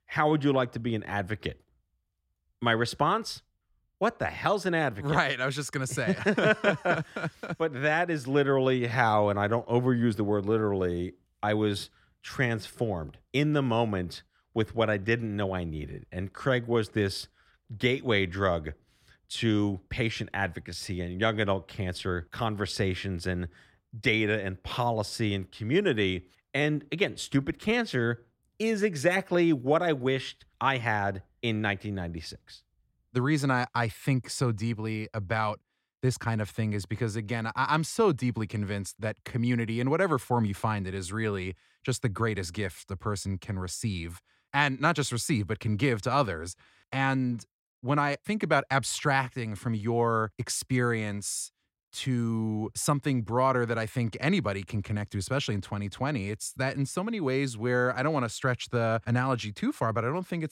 How would you like to be an advocate?" My response? What the hell's an advocate? Right, I was just going to say. but that is literally how and I don't overuse the word literally, I was transformed in the moment with what I didn't know I needed. And Craig was this gateway drug to patient advocacy and young adult cancer conversations and data and policy and community. And again, Stupid Cancer is exactly what I wished I had in 1996. The reason I, I think so deeply about. This kind of thing is because, again, I'm so deeply convinced that community, in whatever form you find it, is really just the greatest gift a person can receive and not just receive, but can give to others. And when I think about abstracting from your experience to something broader that I think anybody can connect to, especially in 2020, it's that in so many ways, where I don't want to stretch the analogy too far, but I don't think